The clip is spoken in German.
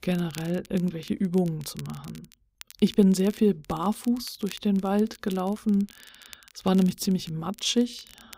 generell irgendwelche Übungen zu machen. Ich bin sehr viel barfuß durch den Wald gelaufen. Es war nämlich ziemlich matschig